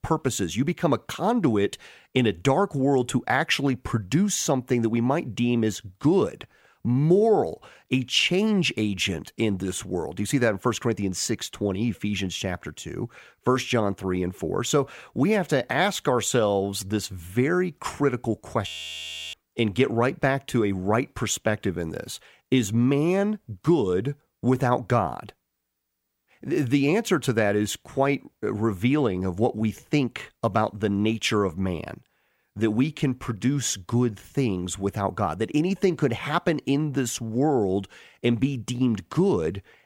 purposes. You become a conduit in a dark world to actually produce something that we might deem as good, moral, a change agent in this world. Do you see that in 1 Corinthians 6:20, Ephesians chapter 2, 1 John 3 and 4? So we have to ask ourselves this very critical question. And get right back to a right perspective in this. Is man good without God? The answer to that is quite revealing of what we think about the nature of man that we can produce good things without God, that anything could happen in this world and be deemed good